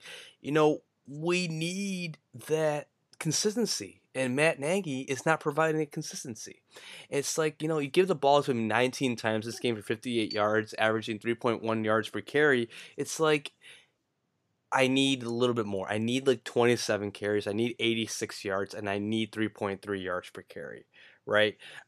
you know, we need that consistency, and Matt Nagy is not providing a consistency. It's like, you know, you give the ball to him 19 times, this game for 58 yards, averaging 3.1 yards per carry. It's like... I need a little bit more. I need like twenty-seven carries. I need eighty-six yards and I need three point three yards per carry, right?